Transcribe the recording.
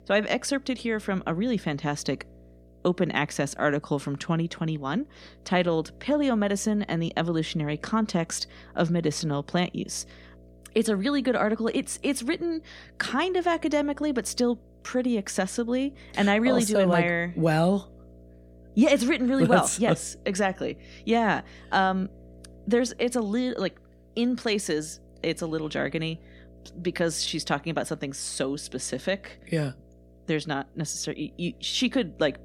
So I've excerpted here from a really fantastic open access article from 2021 titled Paleomedicine and the Evolutionary Context of Medicinal Plant Use. It's a really good article. It's it's written kind of academically but still pretty accessibly and I really also, do admire like, Well. Yeah, it's written really well. That's yes, a... exactly. Yeah. Um there's it's a little, like in places it's a little jargony because she's talking about something so specific. Yeah. There's not necessarily, you, she could like